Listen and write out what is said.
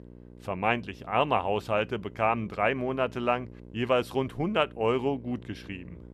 Vermeintlich arme Haushalte bekamen drei Monate lang jeweils rund 100 Euro gutgeschrieben.